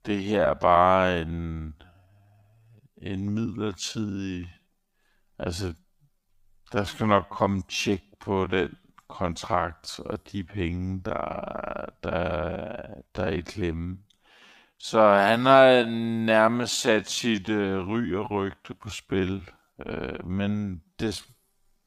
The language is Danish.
det her er bare en, en midlertidig... Altså, der skal nok komme en tjek på den kontrakt og de penge, der, der, der er i klemme. Så han har nærmest sat sit ryg og rygte på spil. Uh, men det